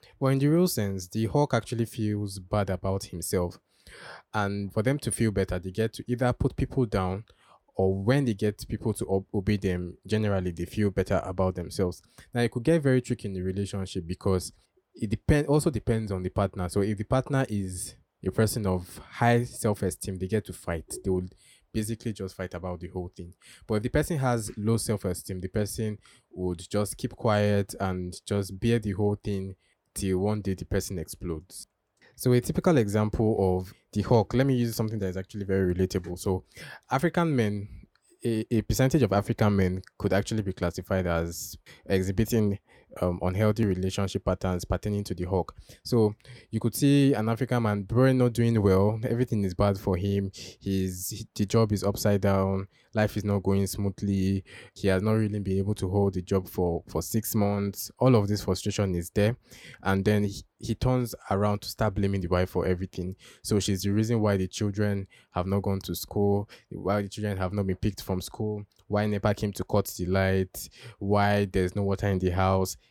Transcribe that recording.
Well, in the real sense, the hawk actually feels bad about himself. And for them to feel better, they get to either put people down or when they get people to ob- obey them, generally they feel better about themselves. Now, it could get very tricky in the relationship because it depend- also depends on the partner. So if the partner is a person of high self esteem, they get to fight. They would basically just fight about the whole thing. But if the person has low self esteem, the person would just keep quiet and just bear the whole thing. Till one day the person explodes. So, a typical example of the hawk, let me use something that is actually very relatable. So, African men, a, a percentage of African men could actually be classified as exhibiting. Um, unhealthy relationship patterns pertaining to the hawk so you could see an african man probably not doing well everything is bad for him his he, the job is upside down life is not going smoothly he has not really been able to hold the job for for six months all of this frustration is there and then he, he turns around to start blaming the wife for everything. So she's the reason why the children have not gone to school, why the children have not been picked from school, why Nepal came to cut the light, why there's no water in the house.